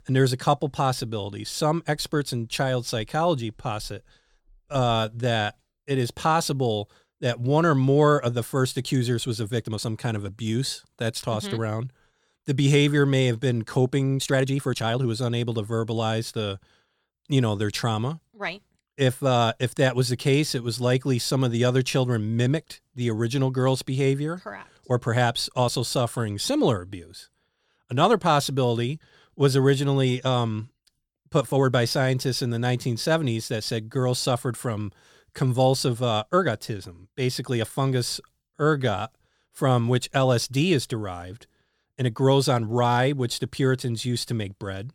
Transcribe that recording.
And there's a couple possibilities. Some experts in child psychology posit uh, that it is possible that one or more of the first accusers was a victim of some kind of abuse that's tossed mm-hmm. around. The behavior may have been coping strategy for a child who was unable to verbalize the, you know, their trauma. Right. If, uh, if that was the case it was likely some of the other children mimicked the original girl's behavior Correct. or perhaps also suffering similar abuse another possibility was originally um, put forward by scientists in the 1970s that said girls suffered from convulsive uh, ergotism basically a fungus ergot from which lsd is derived and it grows on rye which the puritans used to make bread.